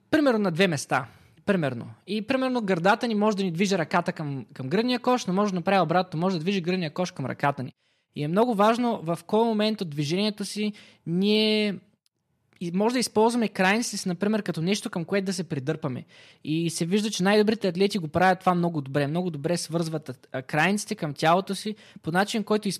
примерно на две места. Примерно. И примерно гърдата ни може да ни движи ръката към, към гръдния кош, но може да направи обратно, може да движи гръдния кош към ръката ни. И е много важно в кой момент от движението си ние и може да използваме си, например, като нещо към което да се придърпаме. И се вижда, че най-добрите атлети го правят това много добре. Много добре свързват крайниците към тялото си по начин, който